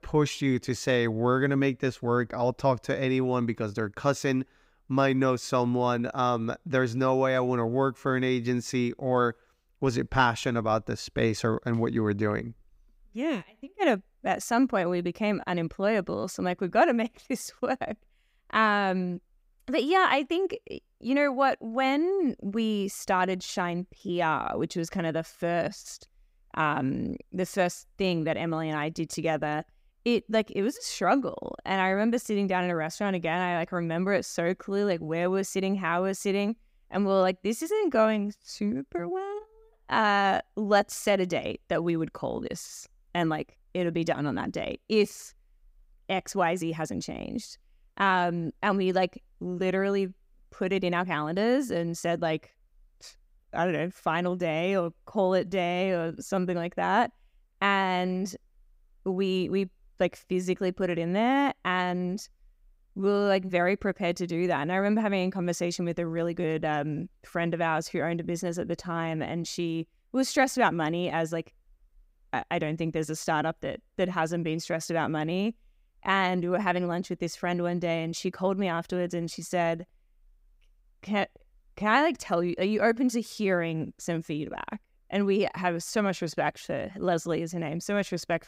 pushed you to say we're gonna make this work? I'll talk to anyone because their cousin might know someone. Um, there's no way I want to work for an agency, or was it passion about the space or and what you were doing? Yeah, I think at, a, at some point we became unemployable, so I'm like, we've got to make this work. Um, but yeah, I think you know what when we started Shine PR, which was kind of the first um this first thing that Emily and I did together it like it was a struggle and I remember sitting down in a restaurant again I like remember it so clearly like where we we're sitting how we we're sitting and we we're like this isn't going super well uh let's set a date that we would call this and like it'll be done on that date if xyz hasn't changed um and we like literally put it in our calendars and said like I don't know, final day or call it day or something like that. And we we like physically put it in there and we were like very prepared to do that. And I remember having a conversation with a really good um, friend of ours who owned a business at the time, and she was stressed about money as like I don't think there's a startup that that hasn't been stressed about money. And we were having lunch with this friend one day and she called me afterwards and she said, can I, can I like tell you, are you open to hearing some feedback? And we have so much respect for her. Leslie is her name. So much respect